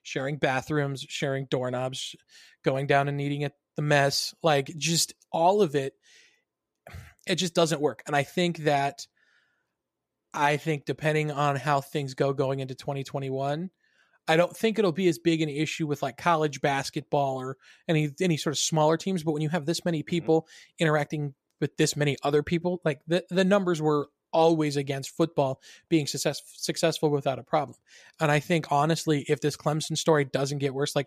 sharing bathrooms sharing doorknobs going down and needing at the mess like just all of it it just doesn't work and i think that I think depending on how things go going into 2021, I don't think it'll be as big an issue with like college basketball or any, any sort of smaller teams. But when you have this many people mm-hmm. interacting with this many other people, like the, the numbers were always against football being successful, successful without a problem. And I think honestly, if this Clemson story doesn't get worse,